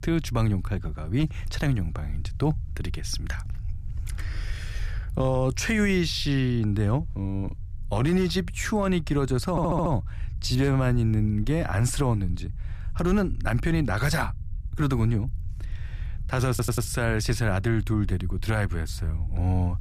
주방용 칼과가위 차량용 방향제도 드리겠습니다. 어 최유희 씨인데요 어 어린이집 휴원이 길어져서 집에만 있는 게안쓰러웠는지 하루는 남편이 나가자 그러더군요 다섯 살, 세살 아들 둘 데리고 드라이브했어요